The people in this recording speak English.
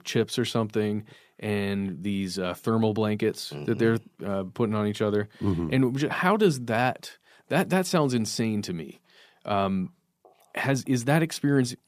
chips or something. And these uh, thermal blankets mm-hmm. that they're uh, putting on each other. Mm-hmm. And how does that, that, that sounds insane to me. Um, has is that experience